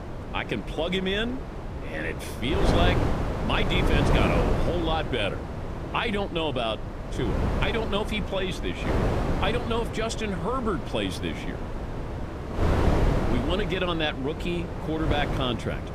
i can plug him in and it feels like my defense got a whole lot better i don't know about tua i don't know if he plays this year i don't know if justin herbert plays this year we want to get on that rookie quarterback contract